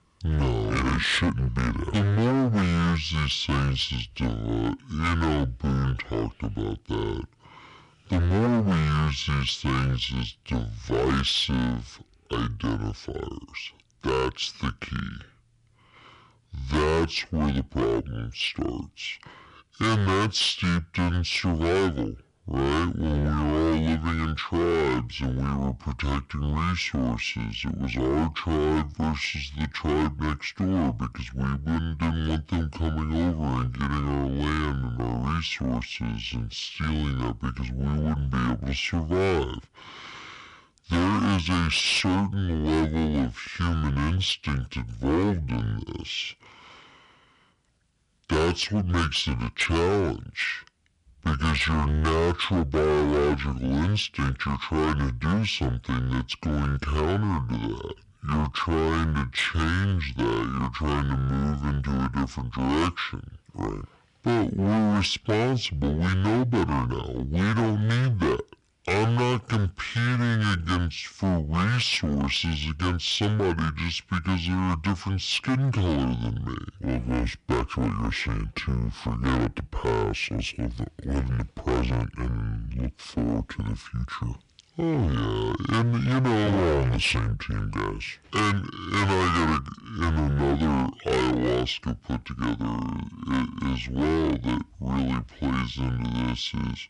No. And it it shouldn't be that the more we use these things as you know, Boone talked about that. The more we use these things as divisive identifiers. That's the key. That's where the problem starts. And that's steeped in survival, right? When we were all living in tribes and we were protecting resources, it was our tribe versus the tribe next door because we didn't want them coming over and getting our land and our resources and stealing that because we wouldn't be able to survive. There is a certain level of human instinct involved in this, that's what makes it a challenge. Because your natural biological instinct, you're trying to do something that's going counter to that. You're trying to change that. You're trying to move into a different direction. Right. But we're responsible. We know better now. We don't need that. I'm not competing against for resources against somebody just because they're a different skin color than me. Well, it goes back to what you're saying too. Forget about the past. Let's live, live in the present and look forward to the future. Oh yeah, and you know we're all on the same team, guys. And and I got in another ayahuasca put together as well that really plays into this is.